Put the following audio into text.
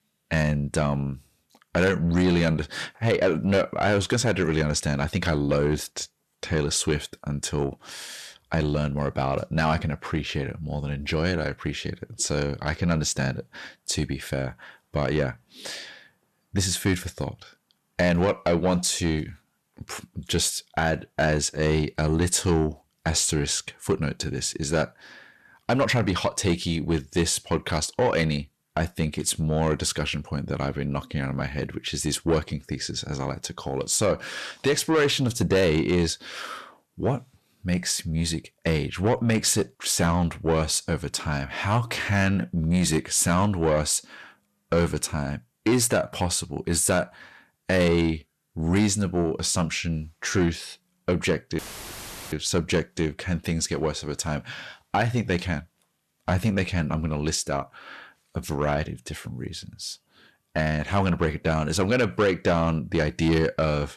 And um, I don't really understand. Hey, I, no, I was going to say I had not really understand. I think I loathed Taylor Swift until I learned more about it. Now I can appreciate it more than enjoy it. I appreciate it. So I can understand it, to be fair. But yeah, this is food for thought. And what I want to just add as a, a little asterisk footnote to this is that. I'm not trying to be hot takey with this podcast or any. I think it's more a discussion point that I've been knocking out of my head, which is this working thesis, as I like to call it. So, the exploration of today is what makes music age? What makes it sound worse over time? How can music sound worse over time? Is that possible? Is that a reasonable assumption, truth, objective, subjective? Can things get worse over time? I think they can. I think they can I'm going to list out a variety of different reasons. And how I'm going to break it down is I'm going to break down the idea of